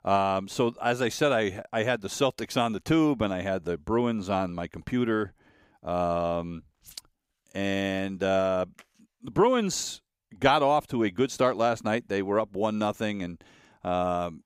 so, as I said, I I had the Celtics on the tube and I had the Bruins on my computer, um, and uh, the Bruins got off to a good start last night. They were up one nothing, and uh,